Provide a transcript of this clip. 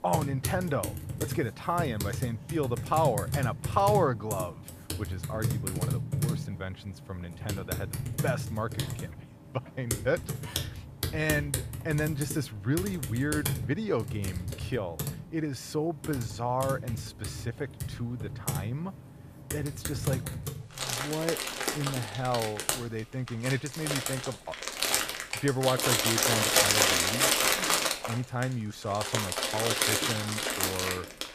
Oh, Nintendo, let's get a tie in by saying, feel the power and a power glove, which is arguably one of the worst inventions from Nintendo that had the best marketing campaign behind it and and then just this really weird video game kill it is so bizarre and specific to the time that it's just like what in the hell were they thinking and it just made me think of if you ever watched like vh1's i love the 80s mm-hmm. anytime you saw some like politician or